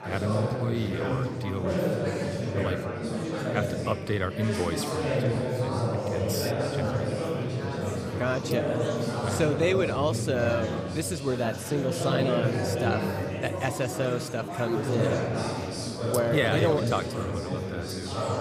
add a new employee or deal with or like have to update our invoice for the next month that, that gets generated. Gotcha. Um, so they yeah. would also this is where that single sign on stuff, that SSO stuff comes in. Where Yeah, they yeah don't we want, talked a little bit about that too.